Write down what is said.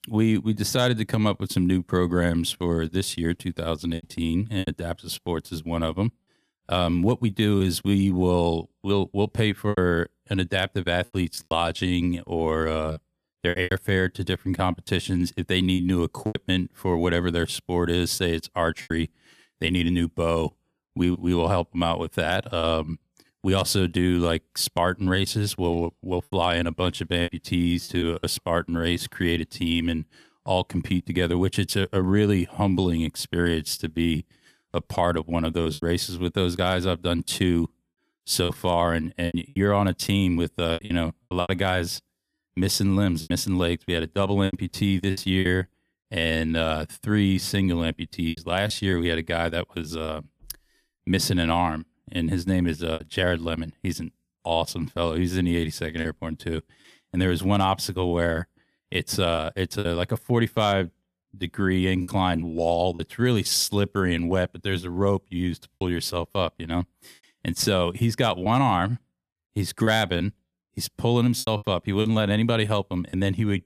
we we decided to come up with some new programs for this year, 2018, and adaptive sports is one of them. Um, what we do is we will we'll we'll pay for an adaptive athlete's lodging or uh, their airfare to different competitions if they need new equipment for whatever their sport is. Say it's archery, they need a new bow. We we will help them out with that. Um, we also do like Spartan races. We'll, we'll fly in a bunch of amputees to a Spartan race, create a team and all compete together, which it's a, a really humbling experience to be a part of one of those races. With those guys, I've done two so far. and, and you're on a team with, uh, you know, a lot of guys missing limbs, missing legs. We had a double amputee this year and uh, three single amputees. Last year, we had a guy that was uh, missing an arm. And his name is uh, Jared Lemon. He's an awesome fellow. He's in the 82nd Airborne, too. And there is one obstacle where it's, uh, it's a, like a 45 degree inclined wall that's really slippery and wet, but there's a rope you use to pull yourself up, you know? And so he's got one arm, he's grabbing, he's pulling himself up. He wouldn't let anybody help him. And then he would